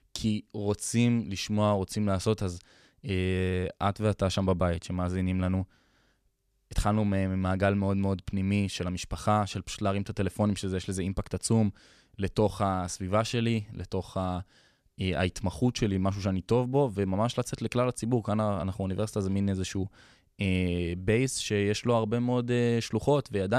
כי רוצים לשמוע, רוצים לעשות, אז אה, את ואתה שם בבית שמאזינים לנו. התחלנו ממעגל מאוד מאוד פנימי של המשפחה, של פשוט להרים את הטלפונים של זה, יש לזה אימפקט עצום. לתוך הסביבה שלי, לתוך ההתמחות שלי, משהו שאני טוב בו, וממש לצאת לכלל הציבור. כאן אנחנו אוניברסיטה, זה מין איזשהו אה, בייס שיש לו הרבה מאוד אה, שלוחות